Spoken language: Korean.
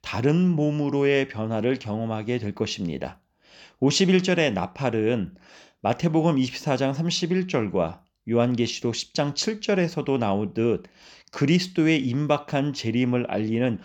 다른 몸으로의 변화를 경험하게 될 것입니다. 51절의 나팔은, 마태복음 24장 31절과 요한계시록 10장 7절에서도 나오듯 그리스도의 임박한 재림을 알리는